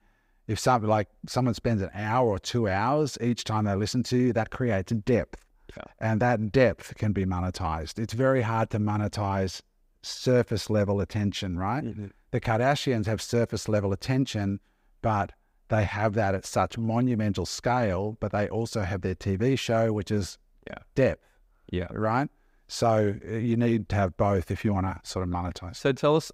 if like someone spends an hour or two hours, each time they listen to you, that creates a depth yeah. and that depth can be monetized. It's very hard to monetize surface level attention, right? Mm-hmm. The Kardashians have surface level attention, but they have that at such monumental scale, but they also have their TV show, which is yeah. depth, yeah. right? So you need to have both if you want to sort of monetize. So tell us,